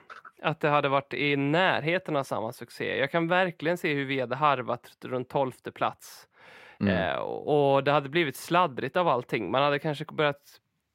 att det hade varit i närheten av samma succé. Jag kan verkligen se hur vi hade harvat runt tolfte plats mm. eh, och, och det hade blivit sladdrigt av allting. Man hade kanske börjat